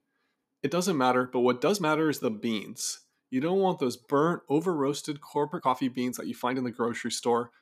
It doesn't matter, but what does matter is the beans. You don't want those burnt, over roasted corporate coffee beans that you find in the grocery store,